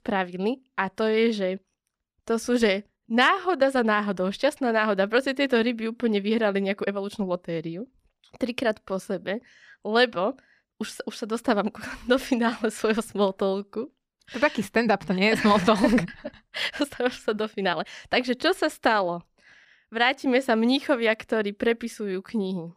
a to je, že to sú, že náhoda za náhodou, šťastná náhoda, proste tieto ryby úplne vyhrali nejakú evolučnú lotériu trikrát po sebe, lebo už sa, už sa dostávam do finále svojho smoltolku, to taký stand-up, to nie je smotolk. Zostávam sa do finále. Takže čo sa stalo? Vrátime sa mníchovia, ktorí prepisujú knihy.